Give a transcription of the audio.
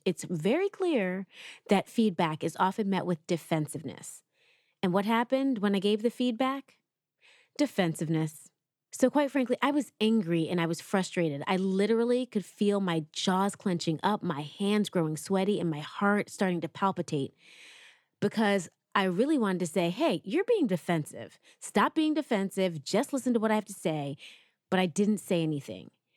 it's very clear that feedback is often met with defensiveness. And what happened when I gave the feedback? Defensiveness. So, quite frankly, I was angry and I was frustrated. I literally could feel my jaws clenching up, my hands growing sweaty, and my heart starting to palpitate because I really wanted to say, Hey, you're being defensive. Stop being defensive. Just listen to what I have to say. But I didn't say anything.